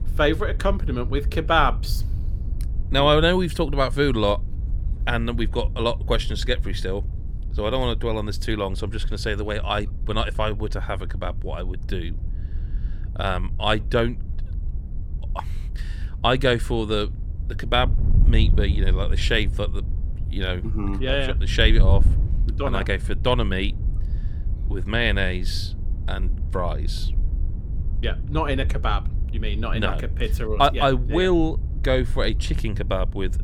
Favorite accompaniment with kebabs. Now I know we've talked about food a lot, and that we've got a lot of questions to get through still. So I don't want to dwell on this too long. So I'm just going to say the way I, when I, if I were to have a kebab, what I would do. Um, I don't. I go for the, the kebab meat, but you know, like the shave, like the you know, mm-hmm. yeah. the shave it off, the donna. and I go for doner meat with mayonnaise and fries. Yeah, not in a kebab. You mean not in no. like a something? Or... I, yeah. I, I yeah. will go for a chicken kebab with